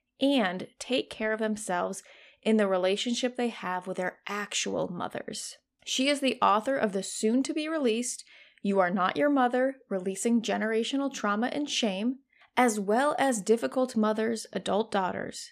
and take care of themselves in the relationship they have with their actual mothers. She is the author of the soon to be released You Are Not Your Mother Releasing Generational Trauma and Shame, as well as Difficult Mothers, Adult Daughters,